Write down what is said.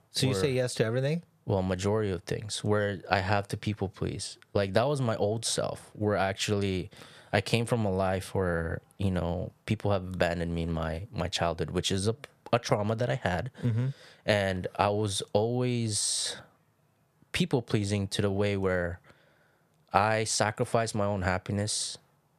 so where... you say yes to everything? well majority of things where i have to people please like that was my old self where actually i came from a life where you know people have abandoned me in my my childhood which is a, a trauma that i had mm-hmm. and i was always people pleasing to the way where i sacrifice my own happiness